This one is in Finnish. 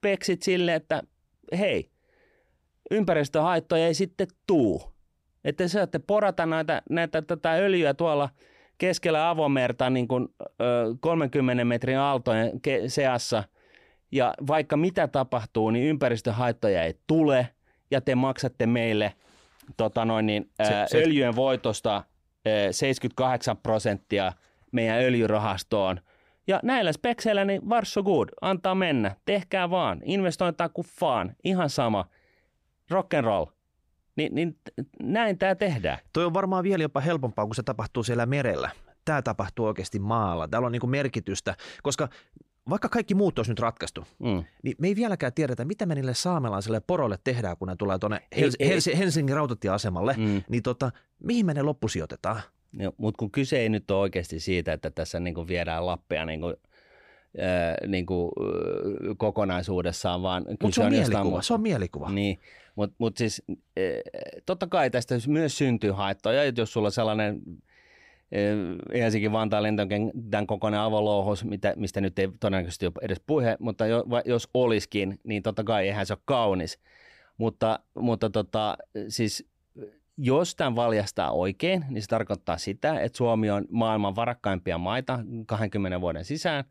sille, että hei, ympäristöhaittoja ei sitten tuu, että te saatte porata näitä, näitä tätä öljyä tuolla keskellä avomerta niin kuin 30 metrin aaltojen seassa ja vaikka mitä tapahtuu, niin ympäristöhaittoja ei tule ja te maksatte meille tota noin, niin, se, se, öljyjen voitosta 78 prosenttia meidän öljyrahastoon. Ja näillä spekseillä, niin varso good, antaa mennä, tehkää vaan, investointaa kuin faan, ihan sama, roll niin, niin t- näin tämä tehdään. Toi on varmaan vielä jopa helpompaa, kun se tapahtuu siellä merellä. Tämä tapahtuu oikeasti maalla. Täällä on niinku merkitystä, koska vaikka kaikki muut olisi nyt ratkaistu, mm. niin me ei vieläkään tiedetä, mitä me niille saamelaisille porolle tehdään, kun ne tulee tuonne Helsingin hel- hel- hel- hel- rautatieasemalle. Mm. Niin tota, mihin me ne loppusijoitetaan? No, mutta kun kyse ei nyt ole oikeasti siitä, että tässä niinku viedään Lappia, niinku Äh, niin kuin, äh, kokonaisuudessaan, vaan Mutta se, on mielikuva mua. se on mielikuva. Niin, mutta mut siis, äh, totta kai tästä myös syntyy haittoja, että jos sulla on sellainen äh, ensinnäkin Vantaan tämä tämän kokoinen mitä mistä nyt ei todennäköisesti ole edes puhe, mutta jo, va, jos olisikin, niin totta kai eihän se ole kaunis. Mutta, mutta tota, siis, jos tämän valjastaa oikein, niin se tarkoittaa sitä, että Suomi on maailman varakkaimpia maita 20 vuoden sisään.